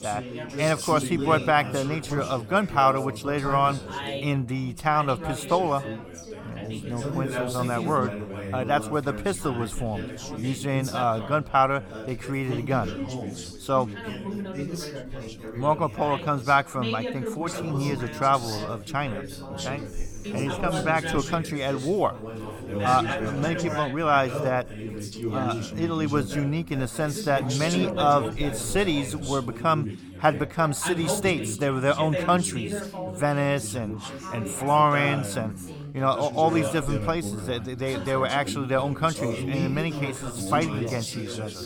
that. And of course, he brought back the nature of gunpowder, which later on in the town of Pistola, yeah, there's no coincidence on that word. Uh, that's where the pistol was formed using uh, gunpowder. They created a gun. So. Marco Polo comes back from, I think, fourteen years of travel of China. Okay, and he's coming back to a country at war. Uh, many people don't realize that uh, Italy was unique in the sense that many of its cities were become had become city states. They were their own countries. Venice and, and Florence and you know all, all these different places. They, they they were actually their own countries, and in many cases fighting against each other.